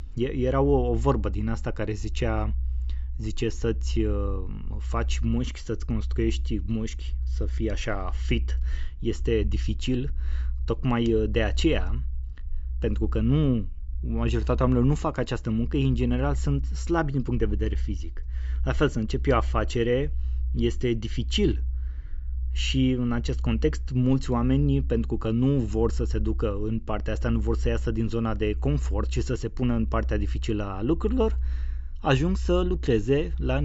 Era o, o vorbă din asta care zicea, Zice, să-ți uh, faci mușchi, să-ți construiești mușchi, să fii așa fit, este dificil. Tocmai de aceea, pentru că nu, majoritatea oamenilor nu fac această muncă, ei în general sunt slabi din punct de vedere fizic. La fel să începi o afacere, este dificil. Și în acest context, mulți oameni, pentru că nu vor să se ducă în partea asta, nu vor să iasă din zona de confort și să se pună în partea dificilă a lucrurilor ajung să lucreze la